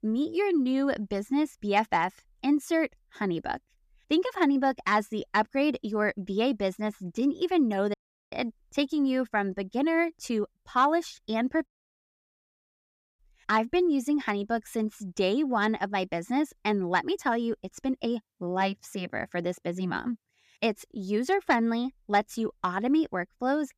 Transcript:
meet your new business BFF, insert Honeybook. Think of Honeybook as the upgrade your VA business didn't even know that needed, taking you from beginner to polished and professional I've been using Honeybook since day one of my business, and let me tell you, it's been a lifesaver for this busy mom. It's user friendly, lets you automate workflows,